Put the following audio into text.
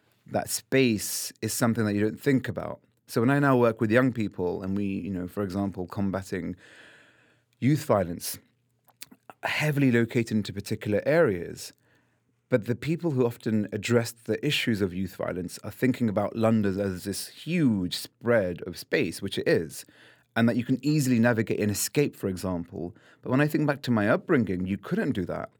that space is something that you don't think about. So, when I now work with young people and we, you know, for example, combating youth violence, heavily located into particular areas, but the people who often address the issues of youth violence are thinking about London as this huge spread of space, which it is, and that you can easily navigate and escape, for example. But when I think back to my upbringing, you couldn't do that.